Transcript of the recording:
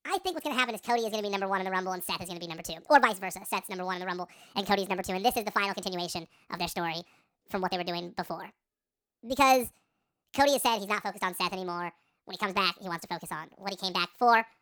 i think what's going to happen is cody is going to be number one in the rumble and seth is going to be number two or vice versa seth's number one in the rumble and cody's number two and this is the final continuation of their story from what they were doing before because cody has said he's not focused on seth anymore when he comes back he wants to focus on what he came back for